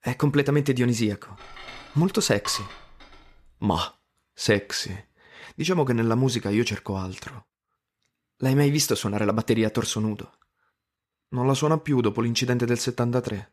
È completamente dionisiaco. Molto sexy. Ma, sexy. Diciamo che nella musica io cerco altro. L'hai mai visto suonare la batteria a torso nudo? Non la suona più dopo l'incidente del 73.